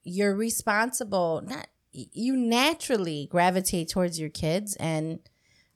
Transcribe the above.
you're responsible not you naturally gravitate towards your kids and